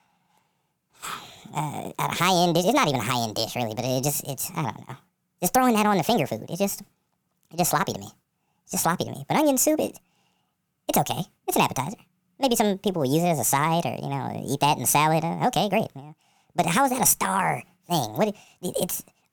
At a high end dish. It's not even a high end dish, really, but it just, it's, I don't know. Just throwing that on the finger food, it's just, it's just sloppy to me. It's just sloppy to me. But onion soup, it's okay. It's an appetizer. Maybe some people will use it as a side or, you know, eat that in the salad. Uh, Okay, great. But how is that a star thing? What, it's,